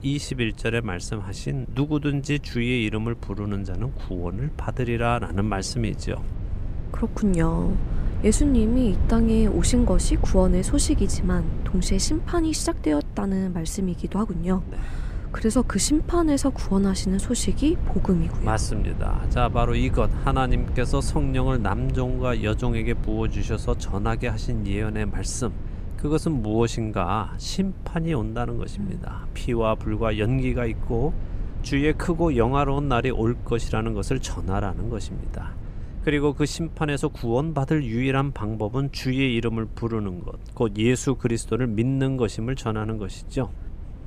21절에 말씀하신 누구든지 주의 이름을 부르는 자는 구원을 받으리라라는 말씀이죠. 그렇군요. 예수님이 이 땅에 오신 것이 구원의 소식이지만 동시에 심판이 시작되었다는 말씀이기도 하군요. 네. 그래서 그 심판에서 구원하시는 소식이 복음이고요. 맞습니다. 자, 바로 이것 하나님께서 성령을 남종과 여종에게 부어 주셔서 전하게 하신 예언의 말씀. 그것은 무엇인가? 심판이 온다는 것입니다. 음. 피와 불과 연기가 있고 주의 크고 영화로운 날이 올 것이라는 것을 전하라는 것입니다. 그리고 그 심판에서 구원받을 유일한 방법은 주의 이름을 부르는 것, 곧 예수 그리스도를 믿는 것임을 전하는 것이죠.